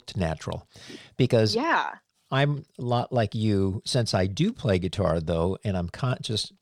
natural. Because yeah, I'm a lot like you since I do play guitar, though, and I'm conscious